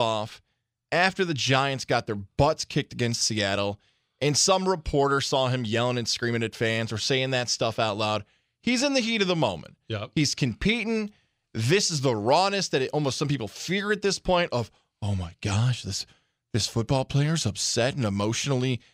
off after the giants got their butts kicked against seattle and some reporter saw him yelling and screaming at fans or saying that stuff out loud he's in the heat of the moment yep. he's competing this is the rawness that it, almost some people fear at this point of oh my gosh this, this football players upset and emotionally